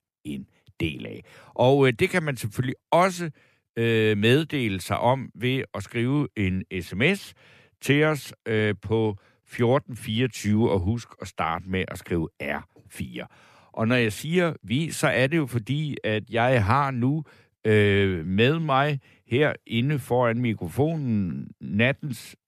en del af? Og øh, det kan man selvfølgelig også øh, meddele sig om ved at skrive en sms, til os øh, på 1424 og husk at starte med at skrive R4. Og når jeg siger vi, så er det jo fordi, at jeg har nu øh, med mig her inde foran mikrofonen nattens